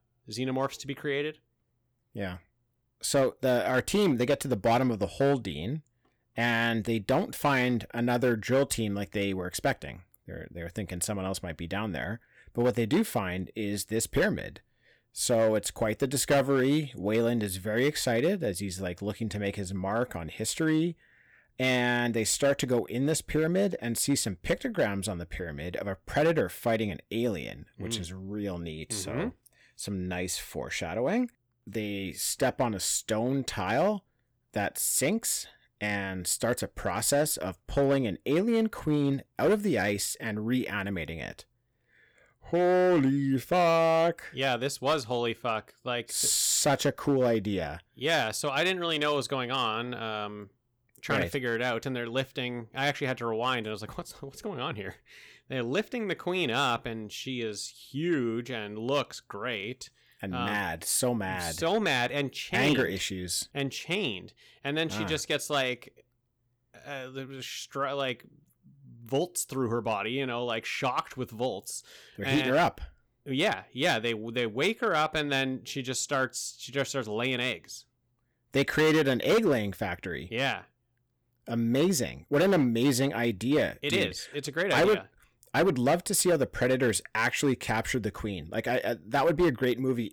xenomorphs to be created. Yeah. So the, our team they get to the bottom of the hole, Dean, and they don't find another drill team like they were expecting. They're, they're thinking someone else might be down there. But what they do find is this pyramid. So it's quite the discovery. Wayland is very excited as he's like looking to make his mark on history. And they start to go in this pyramid and see some pictograms on the pyramid of a predator fighting an alien, which mm. is real neat. Mm-hmm. So some nice foreshadowing. They step on a stone tile that sinks and starts a process of pulling an alien queen out of the ice and reanimating it. Holy fuck. Yeah, this was holy fuck like such a cool idea. Yeah, so I didn't really know what was going on um, trying right. to figure it out and they're lifting I actually had to rewind and I was like what's what's going on here? They're lifting the queen up and she is huge and looks great. And um, mad, so mad. So mad and chained, Anger issues. And chained. And then ah. she just gets like, uh, like volts through her body, you know, like shocked with volts. They're heating and, her up. Yeah. Yeah. They, they wake her up and then she just starts, she just starts laying eggs. They created an egg laying factory. Yeah. Amazing. What an amazing idea. It dude. is. It's a great idea. I would, I would love to see how the Predators actually captured the Queen. Like, I uh, that would be a great movie